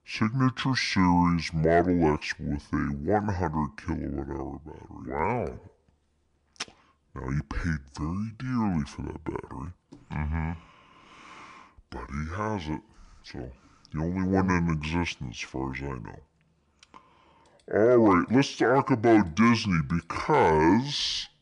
signature series Model X with a one hundred kilowatt hour battery. Wow! Back. Now he paid very dearly for that battery, mm-hmm. but he has it so. The only one in existence, as far as I know. All right, let's talk about Disney because